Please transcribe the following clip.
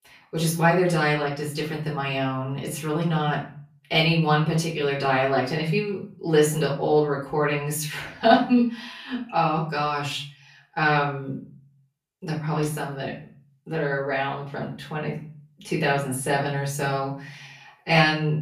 which is why their dialect is different than my own. It's really not. Any one particular dialect. And if you listen to old recordings from, oh gosh, um, there are probably some that, that are around from 20, 2007 or so. And